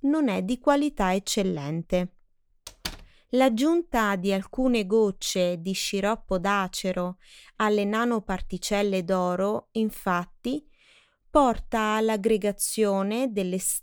non è di qualità eccellente. L'aggiunta di alcune gocce di sciroppo d'acero alle nanoparticelle d'oro infatti porta all'aggregazione delle